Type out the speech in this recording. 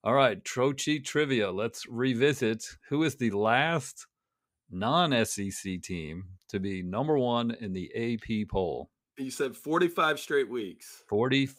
all right. Trochi trivia. Let's revisit who is the last non SEC team to be number one in the AP poll? You said 45 straight weeks.